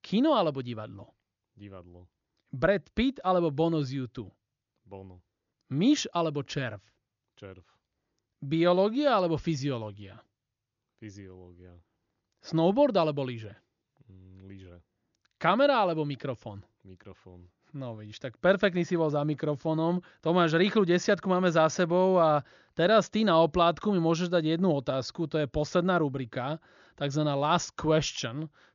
Kino alebo divadlo? Divadlo. Brad Pitt alebo Bono z YouTube? Bono. Myš alebo červ? Červ. Biológia alebo fyziológia? Fyziológia. Snowboard alebo lyže? Mm, lyže. Kamera alebo mikrofón? Mikrofón. No vidíš, tak perfektný si bol za mikrofónom. Tomáš, rýchlu desiatku máme za sebou a teraz ty na oplátku mi môžeš dať jednu otázku, to je posledná rubrika, takzvaná last question.